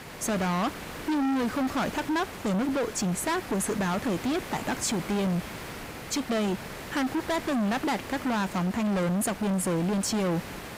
Do đó, nhiều người không khỏi thắc mắc về mức độ chính xác của dự báo thời tiết tại Bắc Triều Tiên. Trước đây, Hàn Quốc đã từng lắp đặt các loa phóng thanh lớn dọc biên giới liên Triều,